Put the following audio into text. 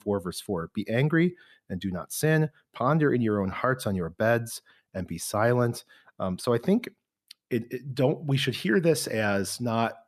verse 4. Be angry and do not sin, ponder in your own hearts on your beds and be silent. Um, so I think it, it don't we should hear this as not